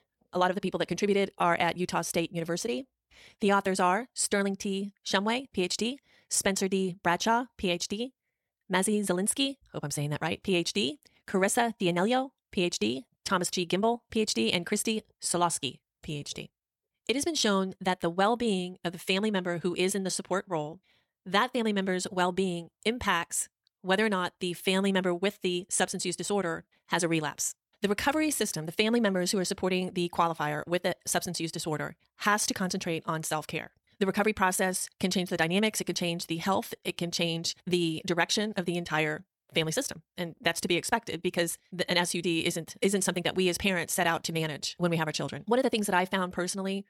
a lot of the people that contributed are at utah state university the authors are sterling t shumway phd spencer d bradshaw phd mazzy zelinsky hope i'm saying that right phd carissa dianello PhD, Thomas G. Gimbel, PhD, and Christy Solowski, PhD. It has been shown that the well being of the family member who is in the support role, that family member's well being impacts whether or not the family member with the substance use disorder has a relapse. The recovery system, the family members who are supporting the qualifier with the substance use disorder, has to concentrate on self care. The recovery process can change the dynamics. It can change the health. It can change the direction of the entire family system. And that's to be expected because the, an SUD isn't, isn't something that we as parents set out to manage when we have our children. One of the things that I found personally